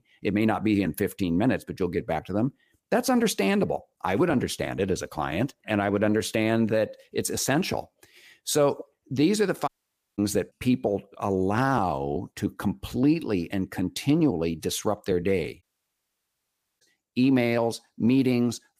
it may not be in 15 minutes but you'll get back to them that's understandable i would understand it as a client and i would understand that it's essential so these are the five things that people allow to completely and continually disrupt their day emails meetings